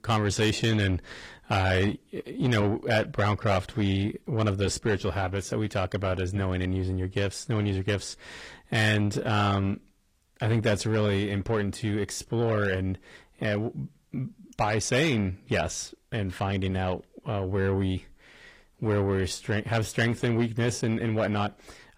conversation, and I uh, you know at Browncroft we one of the spiritual habits that we talk about is knowing and using your gifts. Knowing use your gifts, and um, I think that's really important to explore and and. By saying yes and finding out uh, where we, where we stre- have strength and weakness and, and whatnot,